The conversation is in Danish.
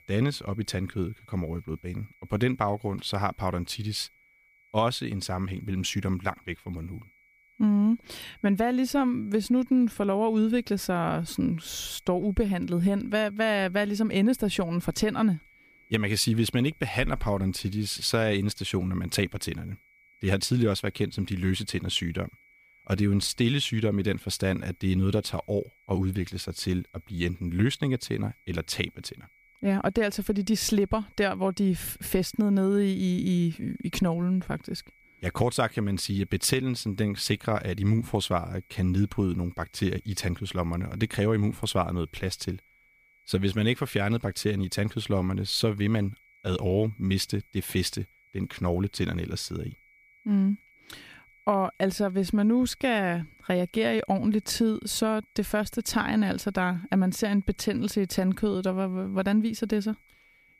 dannes op i tandkødet, kan komme over i blodbanen. Og på den baggrund, så har paudantitis også en sammenhæng mellem sygdomme langt væk fra mundhulen. Mm-hmm. Men hvad er ligesom, hvis nu den får lov at udvikle sig og står ubehandlet hen, hvad, hvad hvad er ligesom endestationen for tænderne? Ja, man kan sige, at hvis man ikke behandler pavlen så er endestationen, at man taber tænderne. Det har tidligere også været kendt som de løse tænders sygdom. Og det er jo en stille sygdom i den forstand, at det er noget, der tager år at udvikle sig til at blive enten løsning af tænder eller tab af tænder. Ja, og det er altså, fordi de slipper der, hvor de er ned nede i, i, i knoglen faktisk? Ja, kort sagt kan man sige, at betændelsen sikrer, at immunforsvaret kan nedbryde nogle bakterier i tandkødslommerne, og det kræver immunforsvaret noget plads til. Så hvis man ikke får fjernet bakterierne i tandkødslommerne, så vil man ad år miste det feste, den knogle tænderne ellers sidder i. Mm. Og altså, hvis man nu skal reagere i ordentlig tid, så det første tegn altså, der, er, at man ser en betændelse i tandkødet, hvordan viser det sig?